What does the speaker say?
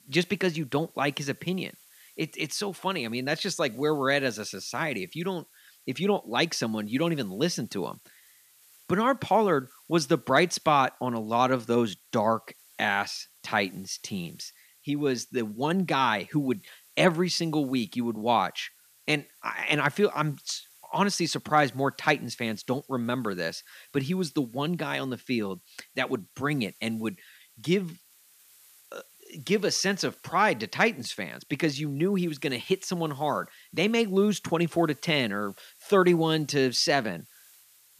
just because you don't like his opinion, it, it's so funny. I mean, that's just like where we're at as a society. If you don't, if you don't like someone, you don't even listen to them. Bernard Pollard was the bright spot on a lot of those dark ass Titans teams. He was the one guy who would every single week you would watch, and I, and I feel I'm honestly surprised more Titans fans don't remember this. But he was the one guy on the field that would bring it and would give uh, give a sense of pride to Titans fans because you knew he was going to hit someone hard. They may lose twenty four to ten or thirty one to seven,